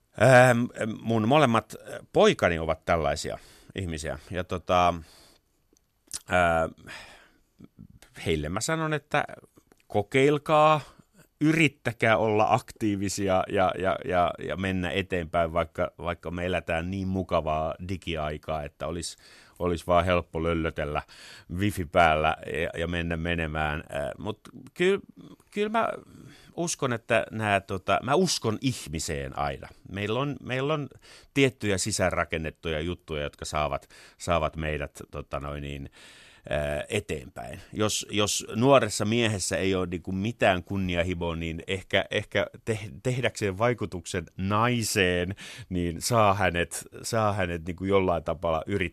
mun molemmat poikani ovat tällaisia ihmisiä. Ja tota, äh, Heille mä sanon, että kokeilkaa, yrittäkää olla aktiivisia ja, ja, ja, ja mennä eteenpäin, vaikka, vaikka meillä tää on niin mukavaa digiaikaa, että olisi, olisi vaan helppo löllötellä wifi päällä ja, ja mennä menemään. Mutta ky, kyllä mä uskon, että nämä, tota, mä uskon ihmiseen aina. Meillä on, meillä on tiettyjä sisäänrakennettuja juttuja, jotka saavat, saavat meidät... Tota noin, niin, eteenpäin. Jos, jos nuoressa miehessä ei ole niin kuin mitään kunniahimoa, niin ehkä, ehkä tehdäkseen vaikutuksen naiseen, niin saa hänet, saa hänet niin jollain tapalla